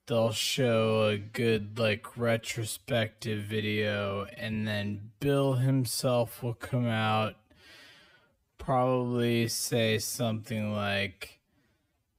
they'll show a good like retrospective video and then bill himself will come out probably say something like